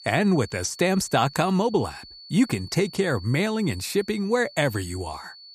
And with the Stamps.com mobile app, you can take care of mailing and shipping wherever you are.